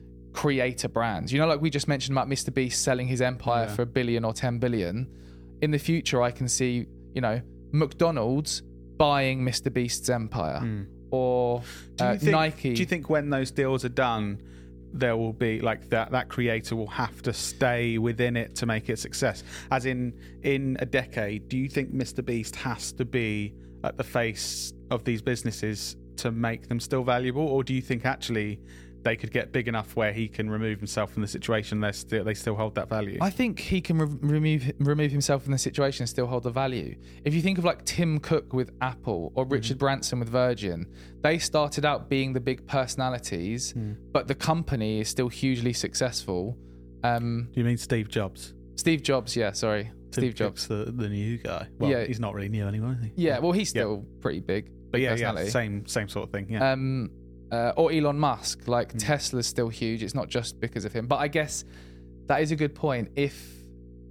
creator brands. You know, like we just mentioned about Mr. Beast selling his empire yeah. for a billion or ten billion. In the future, I can see you know. McDonald's buying Mr. Beast's empire mm. or do uh, think, Nike. Do you think when those deals are done, there will be like that? That creator will have to stay within it to make it a success. As in, in a decade, do you think Mr. Beast has to be at the face of these businesses to make them still valuable, or do you think actually? They could get big enough where he can remove himself from the situation, st- they still hold that value. I think he can re- remove remove himself from the situation and still hold the value. If you think of like Tim Cook with Apple or Richard mm. Branson with Virgin, they started out being the big personalities, mm. but the company is still hugely successful. Do um, you mean Steve Jobs? Steve Jobs, yeah, sorry. Tim Steve Cook's Jobs. The, the new guy. Well, yeah. he's not really new anyway. Is he? Yeah, yeah, well, he's still yeah. pretty big, big. But yeah, yeah. Same, same sort of thing. Yeah. Um, uh, or Elon Musk like mm. Tesla's still huge it's not just because of him but i guess that is a good point if